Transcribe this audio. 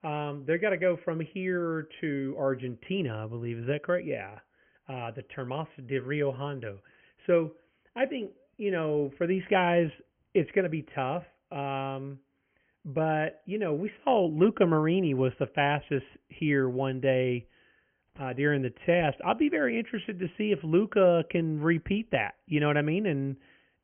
they're got to go from here to Argentina, I believe. Is that correct? Yeah. Uh the Termas de Rio Hondo. So I think, you know, for these guys it's gonna be tough. Um but you know, we saw Luca Marini was the fastest here one day uh, during the test. I'd be very interested to see if Luca can repeat that. You know what I mean? And